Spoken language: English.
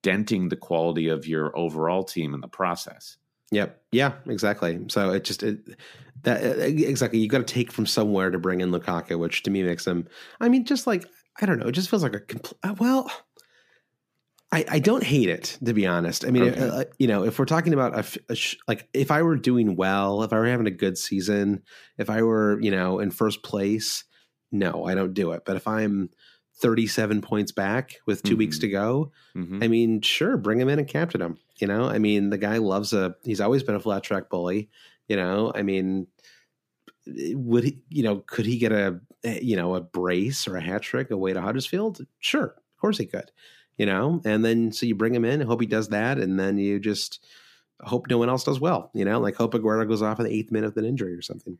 denting the quality of your overall team in the process. Yep. Yeah. Exactly. So it just it, that exactly you got to take from somewhere to bring in Lukaku, which to me makes him. I mean, just like I don't know, it just feels like a complete. Uh, well, I I don't hate it to be honest. I mean, okay. it, uh, you know, if we're talking about a, a sh- like if I were doing well, if I were having a good season, if I were you know in first place, no, I don't do it. But if I'm 37 points back with two mm-hmm. weeks to go. Mm-hmm. I mean, sure, bring him in and captain him. You know, I mean, the guy loves a, he's always been a flat track bully. You know, I mean, would he, you know, could he get a, you know, a brace or a hat trick away to Huddersfield? Sure. Of course he could, you know. And then so you bring him in and hope he does that. And then you just hope no one else does well. You know, like hope Aguero goes off in the eighth minute with an injury or something.